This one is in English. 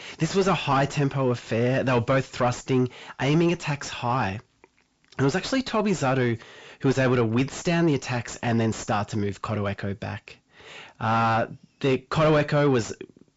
This was a high tempo affair. They were both thrusting, aiming attacks high. And it was actually Tobi Zadu who was able to withstand the attacks and then start to move Kotoeko back. Uh the Kotoeko was